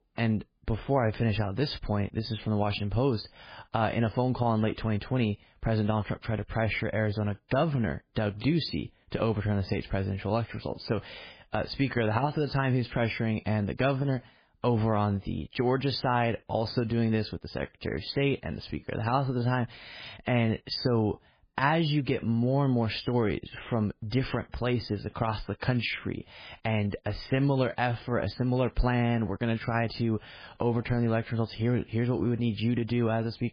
and. Before I finish out this point, this is from the Washington Post. Uh, in a phone call in late 2020, President Donald Trump tried to pressure Arizona Governor Doug Ducey to overturn the state's presidential election results. So, uh, Speaker of the House at the time, he was pressuring, and the governor over on the Georgia side also doing this with the Secretary of State and the Speaker of the House at the time. And so as you get more and more stories from different places across the country and a similar effort a similar plan we're going to try to overturn the election results here here's what we would need you to do as a